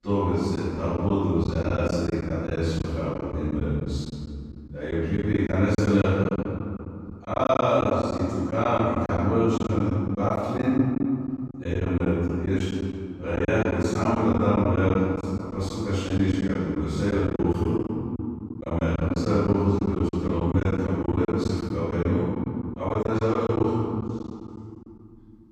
את זה, תעבודו את זה עד שזה ייכנס בך בתמימה עץ. היו קיפי ייכנס אליך, אז יתוקן כי כאמור שלך נתבטלין, איך אומרת, יש ריח לסמד על דם ריחו. הפסוק השני שכתוב, לסלח ריחו, ואומר, לסלח ריחו זה פירוש, שאתה לומד קבולה בספר רבינו, אבל זה הולך רוחו.